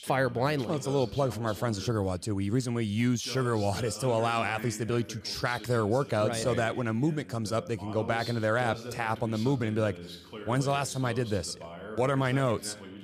fire blindly. Well, it's a little plug from our friends at SugarWad, too. The reason we use Wad is to allow athletes the ability to track their workouts, right, so right. that when a movement comes up, they can go back into their app, tap on the movement, and be like, "When's the last time I did this? Yeah. What are my notes?"